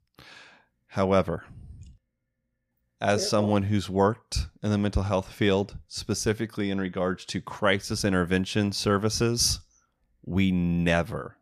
However, as someone who's worked in the mental health field, specifically in regards to crisis intervention services, we never